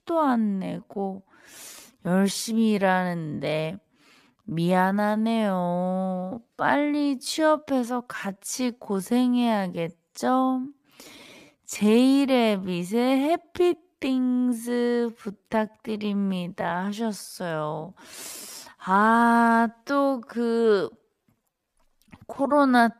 안 내고 열심히 일하는데 미안하네요 빨리 취업해서 같이 고생해야겠죠 제 일의 빛의 해피띵스 부탁드립니다 하셨어요 아또그 코로나